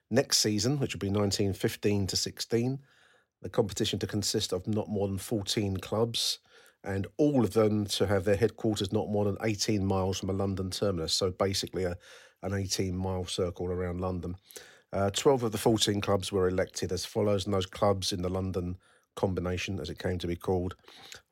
next season, which would be 1915 to 16. The competition to consist of not more than 14 clubs, and all of them to have their headquarters not more than 18 miles from a London terminus. So basically a, an 18-mile circle around London. Uh, 12 of the 14 clubs were elected as follows, and those clubs in the London... Combination, as it came to be called,